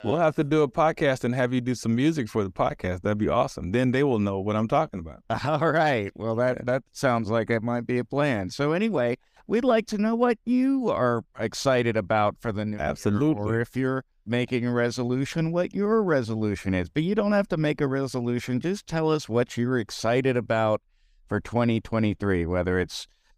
we'll have to do a podcast and have you do some music for the podcast. That'd be awesome. Then they will know what I'm talking about. All right. Well, that yeah. that sounds like it might be a plan. So anyway. We'd like to know what you are excited about for the new Absolutely. year or if you're making a resolution what your resolution is but you don't have to make a resolution just tell us what you're excited about for 2023 whether it's